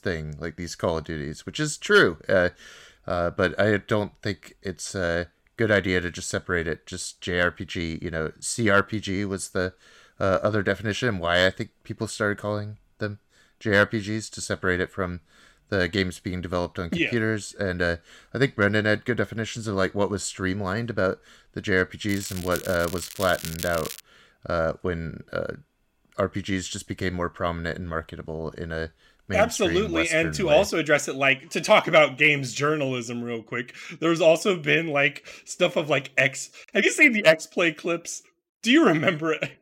thing, like these Call of Duties, which is true, uh, uh, but I don't think it's a good idea to just separate it, just JRPG, you know, CRPG was the. Uh, other definition why i think people started calling them jrpgs to separate it from the games being developed on computers yeah. and uh i think Brendan had good definitions of like what was streamlined about the jrpgs and what uh was flattened out uh when uh rpgs just became more prominent and marketable in a mainstream Absolutely Western and to way. also address it like to talk about games journalism real quick there's also been like stuff of like x have you seen the x play clips do you remember it